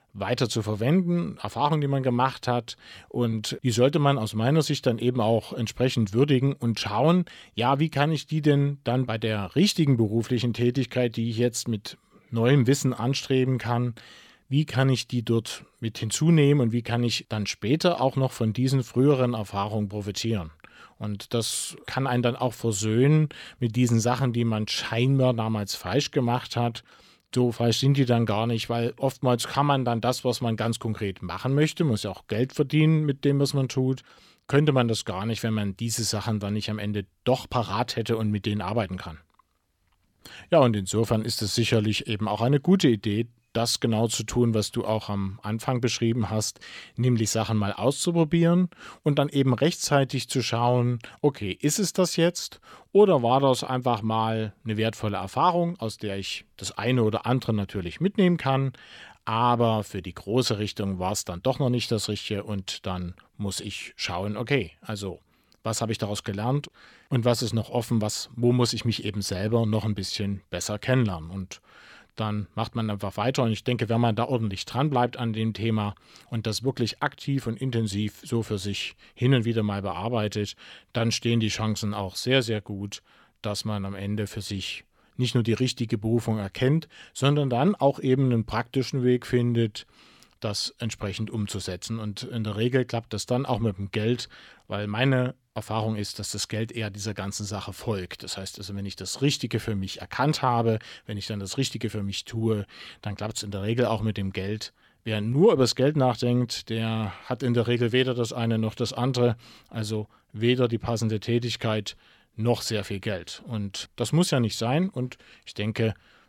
weiter zu verwenden, Erfahrungen, die man gemacht hat. Und die sollte man aus meiner Sicht dann eben auch entsprechend würdigen und schauen, ja, wie kann ich die denn dann bei der richtigen beruflichen Tätigkeit, die ich jetzt mit neuem Wissen anstreben kann, wie kann ich die dort mit hinzunehmen und wie kann ich dann später auch noch von diesen früheren Erfahrungen profitieren? Und das kann einen dann auch versöhnen mit diesen Sachen, die man scheinbar damals falsch gemacht hat. So also falsch sind die dann gar nicht, weil oftmals kann man dann das, was man ganz konkret machen möchte, muss ja auch Geld verdienen mit dem, was man tut, könnte man das gar nicht, wenn man diese Sachen dann nicht am Ende doch parat hätte und mit denen arbeiten kann. Ja, und insofern ist es sicherlich eben auch eine gute Idee, das genau zu tun, was du auch am Anfang beschrieben hast, nämlich Sachen mal auszuprobieren und dann eben rechtzeitig zu schauen, okay, ist es das jetzt oder war das einfach mal eine wertvolle Erfahrung, aus der ich das eine oder andere natürlich mitnehmen kann, aber für die große Richtung war es dann doch noch nicht das richtige und dann muss ich schauen, okay, also, was habe ich daraus gelernt und was ist noch offen, was wo muss ich mich eben selber noch ein bisschen besser kennenlernen und dann macht man einfach weiter. Und ich denke, wenn man da ordentlich dranbleibt an dem Thema und das wirklich aktiv und intensiv so für sich hin und wieder mal bearbeitet, dann stehen die Chancen auch sehr, sehr gut, dass man am Ende für sich nicht nur die richtige Berufung erkennt, sondern dann auch eben einen praktischen Weg findet, das entsprechend umzusetzen. Und in der Regel klappt das dann auch mit dem Geld, weil meine... Erfahrung ist, dass das Geld eher dieser ganzen Sache folgt. Das heißt, also, wenn ich das Richtige für mich erkannt habe, wenn ich dann das Richtige für mich tue, dann klappt es in der Regel auch mit dem Geld. Wer nur über das Geld nachdenkt, der hat in der Regel weder das eine noch das andere. Also weder die passende Tätigkeit noch sehr viel Geld. Und das muss ja nicht sein. Und ich denke,